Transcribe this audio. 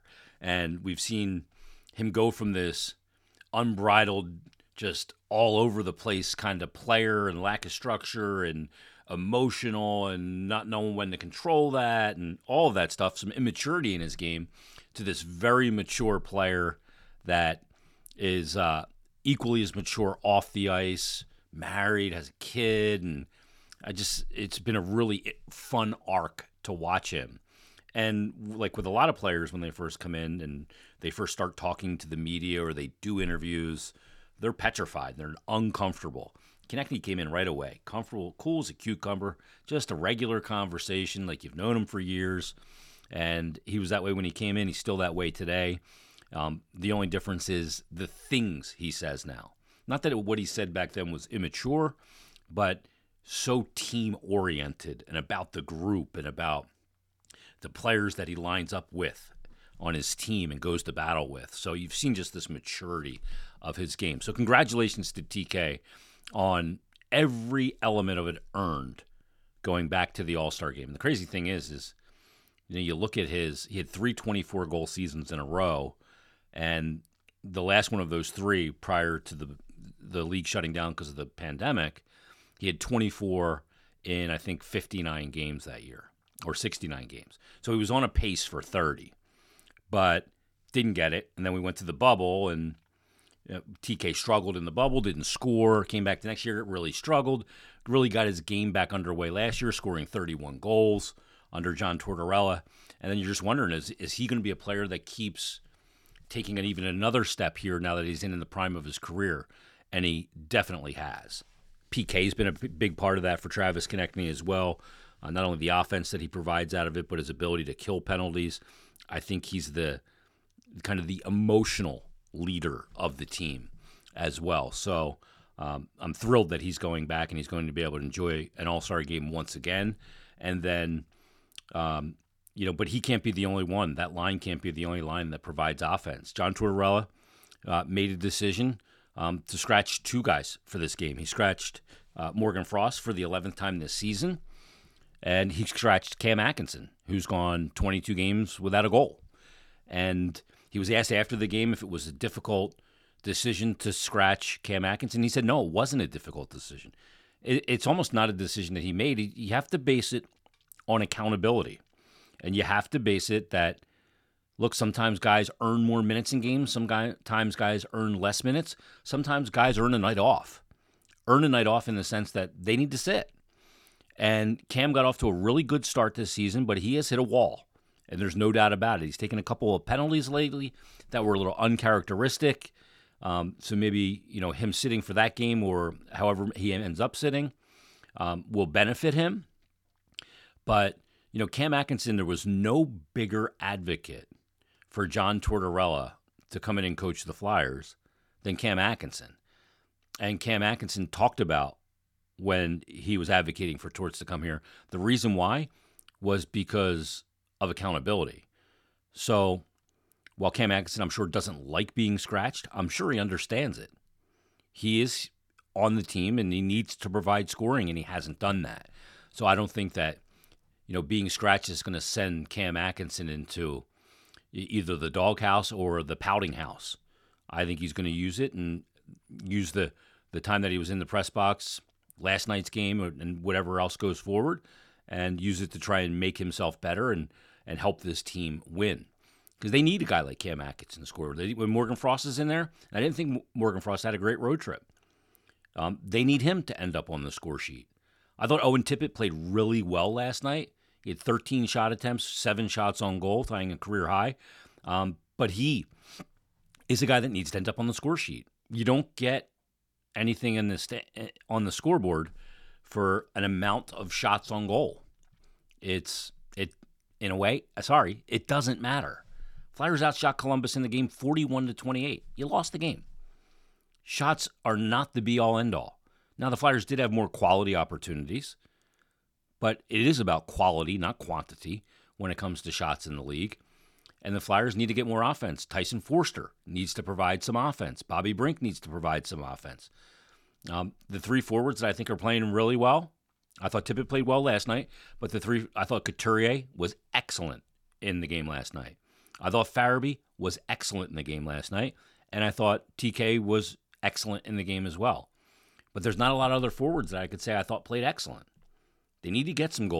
And we've seen him go from this unbridled just all over the place, kind of player and lack of structure and emotional and not knowing when to control that and all of that stuff. Some immaturity in his game to this very mature player that is uh, equally as mature off the ice, married, has a kid. And I just, it's been a really fun arc to watch him. And like with a lot of players, when they first come in and they first start talking to the media or they do interviews, they're petrified. They're uncomfortable. Kinecti came in right away. Comfortable, cool as a cucumber, just a regular conversation like you've known him for years. And he was that way when he came in. He's still that way today. Um, the only difference is the things he says now. Not that what he said back then was immature, but so team oriented and about the group and about the players that he lines up with on his team and goes to battle with. So you've seen just this maturity of his game. So congratulations to TK on every element of it earned going back to the All-Star game. And the crazy thing is is you know you look at his he had 3 24 goal seasons in a row and the last one of those three prior to the the league shutting down because of the pandemic, he had 24 in I think 59 games that year or 69 games. So he was on a pace for 30 but didn't get it and then we went to the bubble and tk struggled in the bubble didn't score came back the next year really struggled really got his game back underway last year scoring 31 goals under john tortorella and then you're just wondering is, is he going to be a player that keeps taking an even another step here now that he's in, in the prime of his career and he definitely has pk has been a big part of that for travis connecting as well uh, not only the offense that he provides out of it but his ability to kill penalties i think he's the kind of the emotional Leader of the team as well. So um, I'm thrilled that he's going back and he's going to be able to enjoy an all star game once again. And then, um, you know, but he can't be the only one. That line can't be the only line that provides offense. John Tortorella uh, made a decision um, to scratch two guys for this game. He scratched uh, Morgan Frost for the 11th time this season, and he scratched Cam Atkinson, who's gone 22 games without a goal. And he was asked after the game if it was a difficult decision to scratch Cam Atkinson. He said, no, it wasn't a difficult decision. It, it's almost not a decision that he made. You have to base it on accountability. And you have to base it that, look, sometimes guys earn more minutes in games, sometimes guys earn less minutes. Sometimes guys earn a night off, earn a night off in the sense that they need to sit. And Cam got off to a really good start this season, but he has hit a wall and there's no doubt about it he's taken a couple of penalties lately that were a little uncharacteristic um, so maybe you know him sitting for that game or however he ends up sitting um, will benefit him but you know cam atkinson there was no bigger advocate for john tortorella to come in and coach the flyers than cam atkinson and cam atkinson talked about when he was advocating for Torts to come here the reason why was because of accountability, so while Cam Atkinson, I'm sure, doesn't like being scratched, I'm sure he understands it. He is on the team and he needs to provide scoring, and he hasn't done that. So I don't think that you know being scratched is going to send Cam Atkinson into either the doghouse or the pouting house. I think he's going to use it and use the the time that he was in the press box last night's game and whatever else goes forward, and use it to try and make himself better and. And help this team win because they need a guy like Cam Atkinson the score. When Morgan Frost is in there, I didn't think Morgan Frost had a great road trip. Um, they need him to end up on the score sheet. I thought Owen Tippett played really well last night. He had thirteen shot attempts, seven shots on goal, tying a career high. Um, but he is a guy that needs to end up on the score sheet. You don't get anything in the st- on the scoreboard for an amount of shots on goal. It's it, in a way sorry it doesn't matter flyers outshot columbus in the game 41 to 28 you lost the game shots are not the be all end all now the flyers did have more quality opportunities but it is about quality not quantity when it comes to shots in the league and the flyers need to get more offense tyson forster needs to provide some offense bobby brink needs to provide some offense um, the three forwards that i think are playing really well I thought Tippett played well last night, but the three I thought Couturier was excellent in the game last night. I thought Farabee was excellent in the game last night, and I thought TK was excellent in the game as well. But there's not a lot of other forwards that I could say I thought played excellent. They need to get some